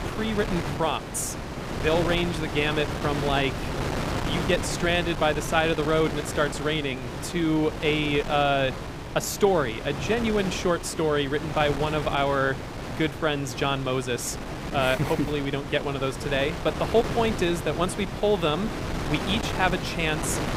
pre-written prompts. They'll range the gamut from like you get stranded by the side of the road and it starts raining to a uh, a story, a genuine short story written by one of our good friends, John Moses. Uh, hopefully we don't get one of those today. But the whole point is that once we pull them, we each have a chance